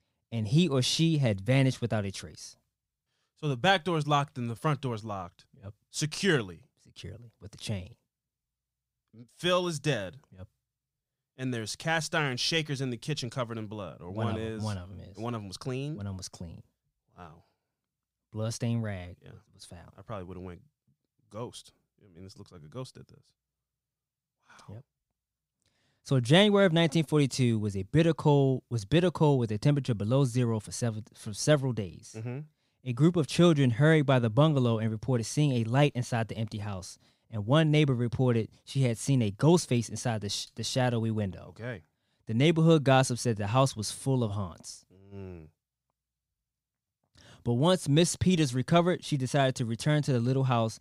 and he or she had vanished without a trace. So the back door is locked and the front door is locked. Yep. Securely. Securely. With the chain. Phil is dead. Yep. And there's cast iron shakers in the kitchen covered in blood. Or one, one them, is. One of them is. One of them was clean. One of them was clean. Wow. Blood stained rag. Yeah. Was, was found. I probably would have went ghost. I mean, this looks like a ghost did this. Wow. Yep so january of 1942 was a bitter cold was bitter cold with a temperature below zero for several, for several days mm-hmm. a group of children hurried by the bungalow and reported seeing a light inside the empty house and one neighbor reported she had seen a ghost face inside the, sh- the shadowy window okay the neighborhood gossip said the house was full of haunts. Mm-hmm. but once miss peters recovered she decided to return to the little house